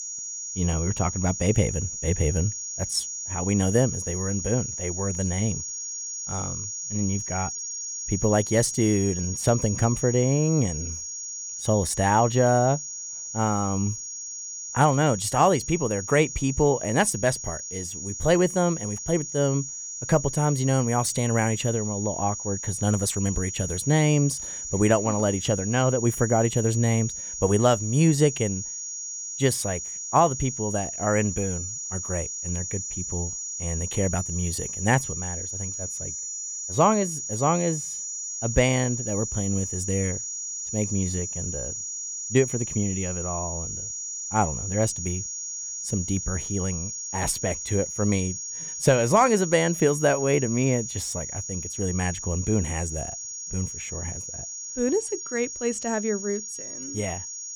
you know, we were talking about Babe Haven. Babe Haven, that's how we know them is they were in Boone. They were the name. Um, and then you've got people like Yes Dude and Something Comforting and Solostalgia. Um, I don't know, just all these people. They're great people, and that's the best part is we play with them, and we've played with them a couple times, you know, and we all stand around each other and we're a little awkward because none of us remember each other's names, but we don't want to let each other know that we forgot each other's names. But we love music and just like all the people that are in Boone are great, and they're good people, and they care about the music. And that's what matters. I think that's like as long as as long as a band that we're playing with is there to make music and to uh, do it for the community of it all, and uh, I don't know. there has to be some deeper healing. Aspect to it for me, so as long as a band feels that way to me, it's just like I think it's really magical. And Boone has that. Boone for sure has that. Boone is a great place to have your roots in. Yeah,